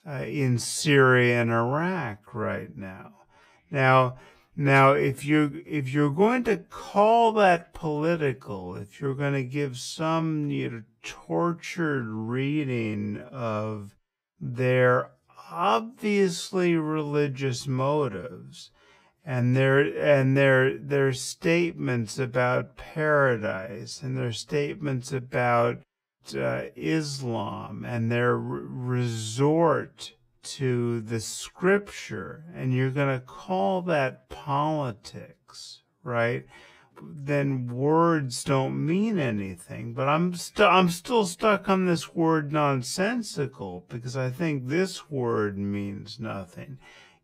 uh, in Syria and Iraq right now. Now, now, if you're if you're going to call that political, if you're going to give some you know tortured reading of their obviously religious motives and their and their their statements about paradise and their statements about. Uh, Islam and their r- resort to the scripture, and you're going to call that politics, right? Then words don't mean anything. But I'm, st- I'm still stuck on this word nonsensical because I think this word means nothing.